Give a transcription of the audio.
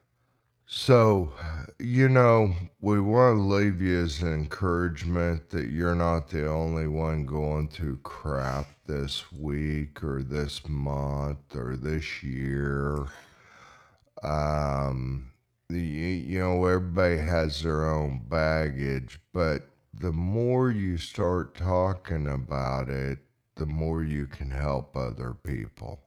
So, you know, we want to leave you as an encouragement that you're not the only one going through crap this week or this month or this year. Um, the, you know, everybody has their own baggage, but the more you start talking about it, the more you can help other people